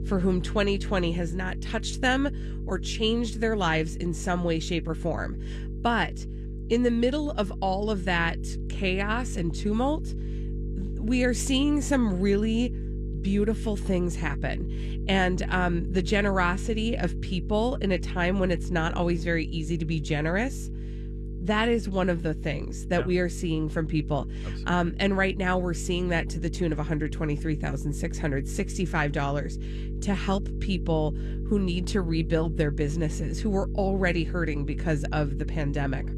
for whom 2020 has not touched them or changed their lives in some way, shape, or form, but. In the middle of all of that chaos and tumult, we are seeing some really beautiful things happen. And um, the generosity of people in a time when it's not always very easy to be generous, that is one of the things that yeah. we are seeing from people. Um, and right now, we're seeing that to the tune of $123,665 to help people who need to rebuild their businesses, who were already hurting because of the pandemic.